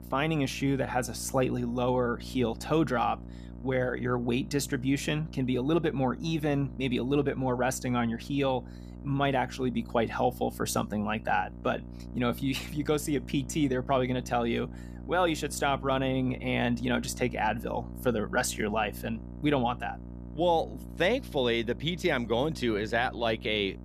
finding a shoe that has a slightly lower heel toe drop where your weight distribution can be a little bit more even, maybe a little bit more resting on your heel might actually be quite helpful for something like that. But, you know, if you if you go see a PT, they're probably going to tell you, "Well, you should stop running and, you know, just take Advil for the rest of your life." And we don't want that. Well, thankfully, the PT I'm going to is at like a